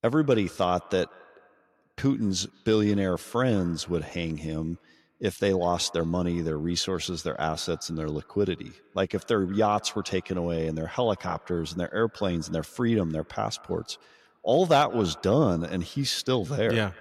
everybody thought that putin's billionaire friends would hang him if they lost their money their resources their assets and their liquidity like if their yachts were taken away and their helicopters and their airplanes and their freedom their passports all that was done and he's still there yeah.